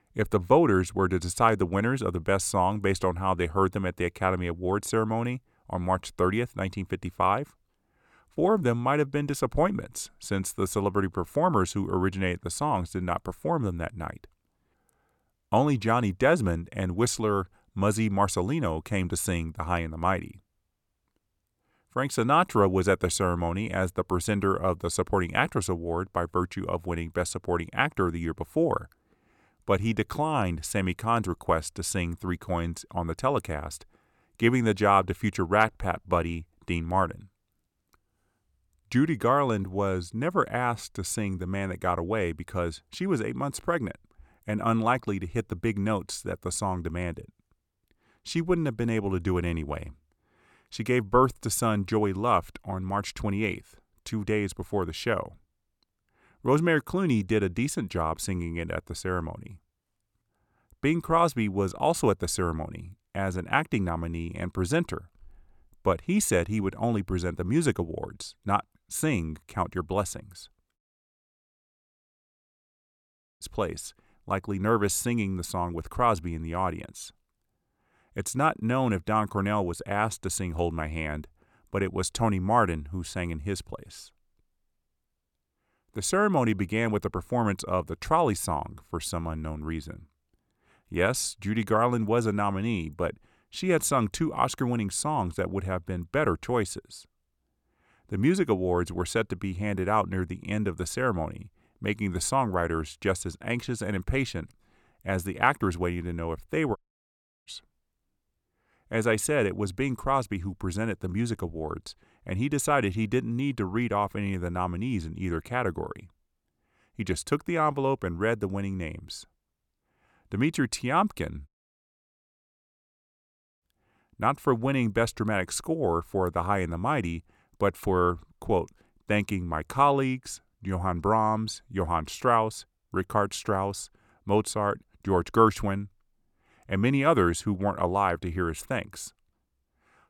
if the voters were to decide the winners of the best song based on how they heard them at the Academy Awards ceremony on March 30th 1955 Four of them might have been disappointments since the celebrity performers who originated the songs did not perform them that night. Only Johnny Desmond and whistler Muzzy Marcelino came to sing The High and the Mighty. Frank Sinatra was at the ceremony as the presenter of the Supporting Actress Award by virtue of winning Best Supporting Actor the year before, but he declined Sammy Kahn's request to sing Three Coins on the telecast, giving the job to future Rat Pat buddy Dean Martin. Judy Garland was never asked to sing The Man That Got Away because she was 8 months pregnant and unlikely to hit the big notes that the song demanded. She wouldn't have been able to do it anyway. She gave birth to son Joey Luft on March 28th, 2 days before the show. Rosemary Clooney did a decent job singing it at the ceremony. Bing Crosby was also at the ceremony as an acting nominee and presenter, but he said he would only present the music awards, not Sing Count Your Blessings. his place, likely nervous singing the song with Crosby in the audience. It's not known if Don Cornell was asked to sing Hold My Hand, but it was Tony Martin who sang in his place. The ceremony began with the performance of the Trolley Song, for some unknown reason. Yes, Judy Garland was a nominee, but she had sung two Oscar winning songs that would have been better choices. The music awards were set to be handed out near the end of the ceremony, making the songwriters just as anxious and impatient as the actors waiting to know if they were winners. As I said, it was Bing Crosby who presented the music awards, and he decided he didn't need to read off any of the nominees in either category. He just took the envelope and read the winning names. Dmitry Tiomkin Not for winning Best Dramatic Score for The High and the Mighty. But for, quote, thanking my colleagues, Johann Brahms, Johann Strauss, Richard Strauss, Mozart, George Gershwin, and many others who weren't alive to hear his thanks.